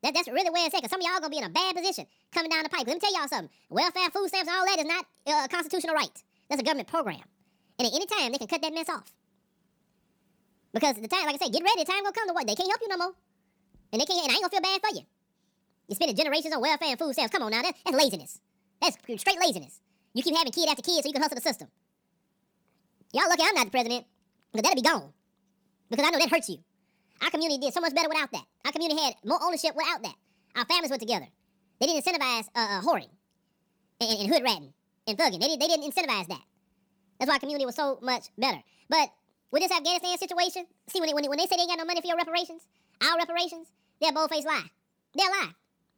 That's that's really where it's at. Cause some of y'all are gonna be in a bad position coming down the pipe. Cause let me tell y'all something: welfare, food stamps, and all that is not a constitutional right. That's a government program. And at any time they can cut that mess off, because the time, like I said, get ready. The time gonna come to what they can't help you no more, and they can't. And I ain't gonna feel bad for you. You're spending generations on welfare and food stamps. Come on now, that's that's laziness. That's straight laziness. You keep having kid after kid so you can hustle the system. Y'all lucky I'm not the president, because that'd be gone. Because I know that hurts you. Our community did so much better without that. Our community had more ownership without that. Our families were together. They didn't incentivize a uh, uh, whoring and, and, and hood ratting and thugging. They did they didn't incentivize that. That's why our community was so much better. But with this Afghanistan situation, see when they when they, when they say they ain't got no money for your reparations, our reparations. They're a bold faced lie. They're a lie,